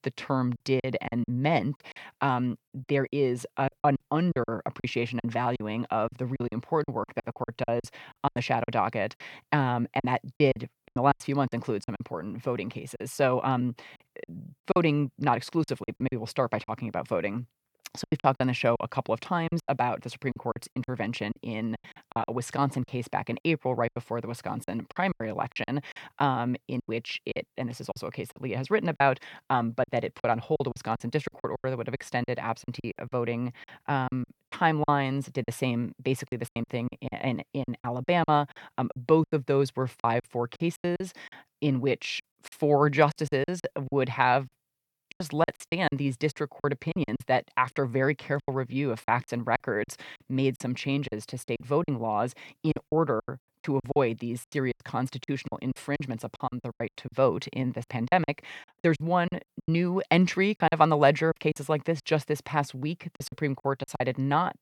the term did and meant um, there is a, an under appreciation and valuing of the really important work that the court does on the shadow docket um, and that did in the last few months include some important voting cases so um, voting not exclusively but maybe we'll start by talking about voting so we've talked on the show a couple of times about the Supreme Court's intervention in uh, a Wisconsin case back in April, right before the Wisconsin primary election, um, in which it—and this is also a case that Leah has written about—but um, that it put on hold a Wisconsin district court order that would have extended absentee voting um, timelines. Did the same, basically, the same thing in in, in Alabama. Um, both of those were five-four cases in which four justices would have. Just let stand these district court opinions that, after very careful review of facts and records, made some changes to state voting laws in order. To avoid these serious constitutional infringements upon the right to vote in this pandemic, there's one new entry kind of on the ledger of cases like this. Just this past week, the Supreme Court decided not